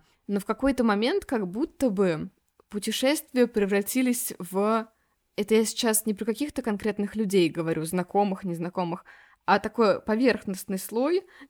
но в какой-то момент как будто бы путешествия превратились в... Это я сейчас не про каких-то конкретных людей говорю, знакомых, незнакомых, а такой поверхностный слой